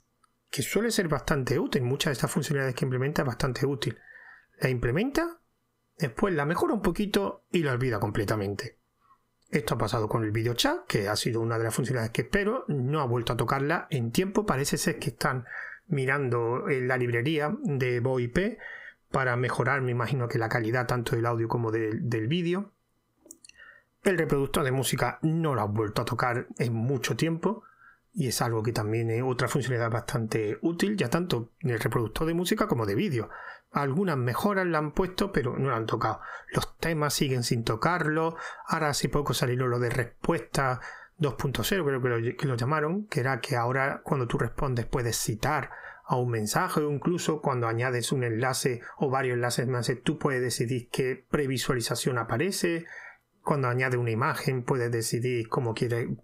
que suele ser bastante útil. muchas de estas funcionalidades que implementa es bastante útil. La implementa, después la mejora un poquito y la olvida completamente. Esto ha pasado con el video chat, que ha sido una de las funcionalidades que espero. No ha vuelto a tocarla en tiempo. Parece ser que están mirando en la librería de VoIP. Para mejorar, me imagino, que la calidad tanto del audio como de, del vídeo. El reproductor de música no lo ha vuelto a tocar en mucho tiempo. Y es algo que también es otra funcionalidad bastante útil, ya tanto en el reproductor de música como de vídeo. Algunas mejoras la han puesto, pero no la han tocado. Los temas siguen sin tocarlo. Ahora hace poco salió lo de respuesta 2.0, creo que lo, que lo llamaron, que era que ahora cuando tú respondes puedes citar. A un mensaje, o incluso cuando añades un enlace o varios enlaces más, tú puedes decidir qué previsualización aparece. Cuando añades una imagen, puedes decidir cómo quiere